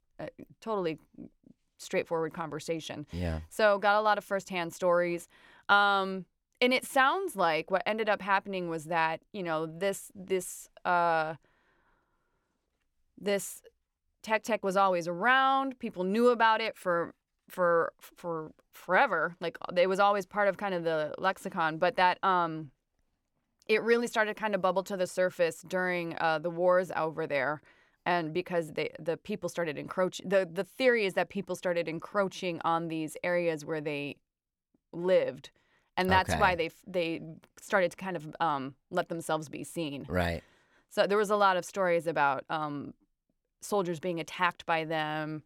a totally straightforward conversation. Yeah, so got a lot of firsthand stories, um, and it sounds like what ended up happening was that you know this this uh this. Tech tech was always around. People knew about it for for for forever. Like it was always part of kind of the lexicon. But that um, it really started to kind of bubble to the surface during uh, the wars over there, and because they the people started encroaching. The, the theory is that people started encroaching on these areas where they lived, and that's okay. why they they started to kind of um, let themselves be seen. Right. So there was a lot of stories about um. Soldiers being attacked by them